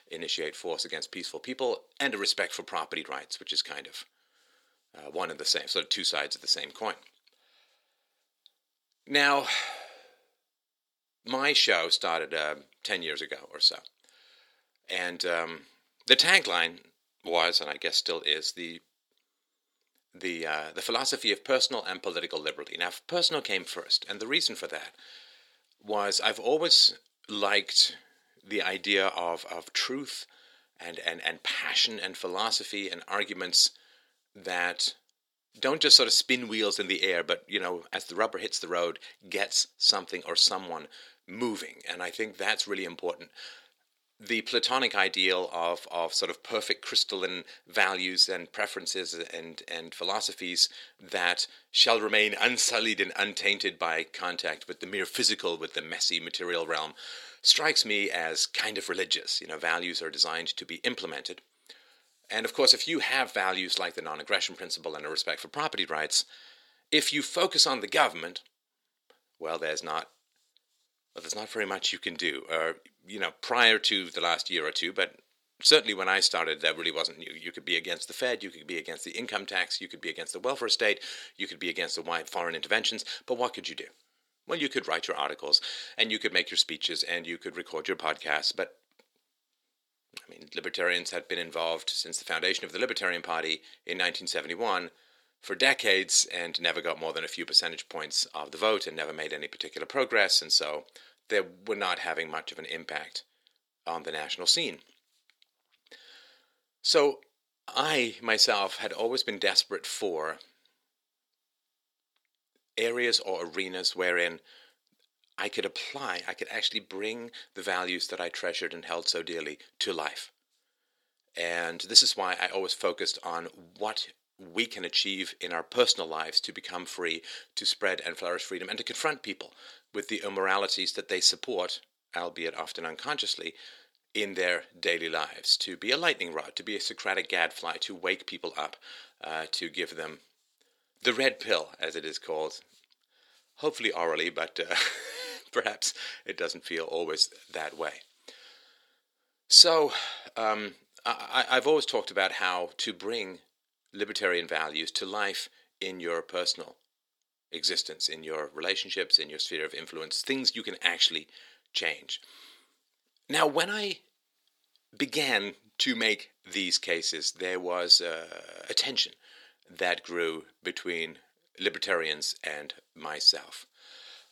initiate force against peaceful people, and a respect for property rights, which is kind of uh, one and the same, sort of two sides of the same coin. Now, my show started um, 10 years ago or so. and um, the tagline was, and i guess still is, the, the, uh, the philosophy of personal and political liberty. now, personal came first. and the reason for that was i've always liked the idea of, of truth and, and, and passion and philosophy and arguments that don't just sort of spin wheels in the air, but, you know, as the rubber hits the road, gets something or someone, moving and i think that's really important the platonic ideal of of sort of perfect crystalline values and preferences and and philosophies that shall remain unsullied and untainted by contact with the mere physical with the messy material realm strikes me as kind of religious you know values are designed to be implemented and of course if you have values like the non-aggression principle and a respect for property rights if you focus on the government well there's not well, there's not very much you can do, uh, you know, prior to the last year or two. But certainly when I started, there really wasn't. New. You could be against the Fed, you could be against the income tax, you could be against the welfare state, you could be against the wide foreign interventions. But what could you do? Well, you could write your articles, and you could make your speeches, and you could record your podcasts. But I mean, libertarians had been involved since the foundation of the Libertarian Party in 1971 for decades, and never got more than a few percentage points of the vote, and never made any particular progress, and so. They were not having much of an impact on the national scene. So, I myself had always been desperate for areas or arenas wherein I could apply, I could actually bring the values that I treasured and held so dearly to life. And this is why I always focused on what we can achieve in our personal lives to become free, to spread and flourish freedom, and to confront people with the immoralities that they support albeit often unconsciously in their daily lives to be a lightning rod to be a socratic gadfly to wake people up uh, to give them the red pill as it is called hopefully orally but uh, perhaps it doesn't feel always that way so um, I- i've always talked about how to bring libertarian values to life in your personal Existence in your relationships, in your sphere of influence, things you can actually change. Now, when I began to make these cases, there was uh, a tension that grew between libertarians and myself.